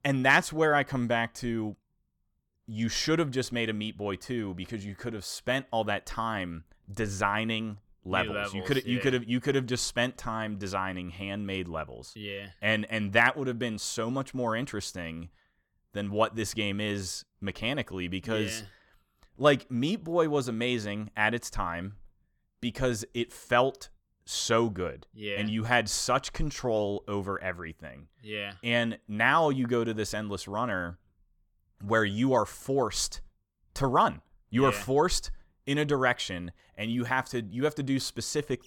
And that's where I come back to: you should have just made a Meat Boy 2 because you could have spent all that time designing. Levels. Yeah, levels. You could could have yeah. you could have just spent time designing handmade levels. Yeah. And and that would have been so much more interesting than what this game is mechanically because yeah. like Meat Boy was amazing at its time because it felt so good. Yeah. And you had such control over everything. Yeah. And now you go to this endless runner where you are forced to run. You yeah. are forced in a direction and you have to you have to do specific